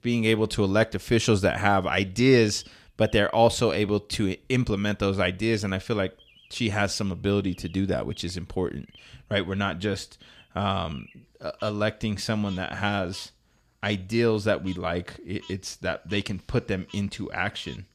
being able to elect officials that have ideas but they're also able to implement those ideas and i feel like she has some ability to do that which is important right we're not just um electing someone that has ideals that we like it's that they can put them into action